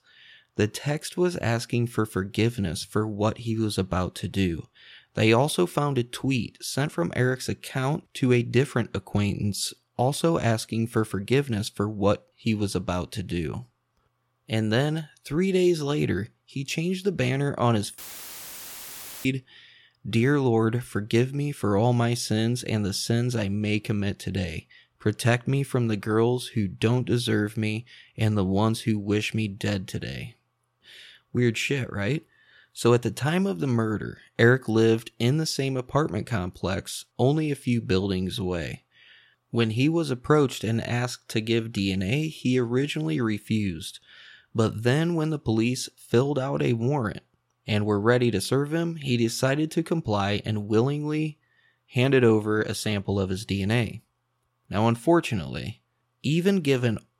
The text was asking for forgiveness for what he was about to do. They also found a tweet sent from Eric's account to a different acquaintance, also asking for forgiveness for what he was about to do. And then, three days later, he changed the banner on his Facebook read Dear Lord, forgive me for all my sins and the sins I may commit today. Protect me from the girls who don't deserve me and the ones who wish me dead today. Weird shit, right? So at the time of the murder, Eric lived in the same apartment complex, only a few buildings away. When he was approached and asked to give DNA, he originally refused. But then, when the police filled out a warrant and were ready to serve him, he decided to comply and willingly handed over a sample of his DNA. Now, unfortunately, even given